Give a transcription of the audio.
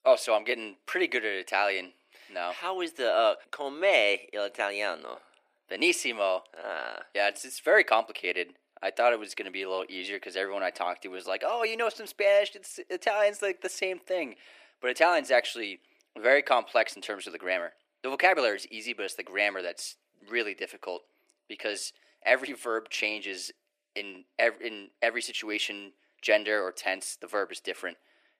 Oh, so I'm getting pretty good at Italian. Now, how is the uh, come il italiano? Benissimo. Ah. Yeah, it's, it's very complicated. I thought it was going to be a little easier because everyone I talked to was like, oh, you know some Spanish. It's Italian's like the same thing. But Italian's actually very complex in terms of the grammar. The vocabulary is easy, but it's the grammar that's really difficult because every verb changes in ev- in every situation, gender or tense, the verb is different.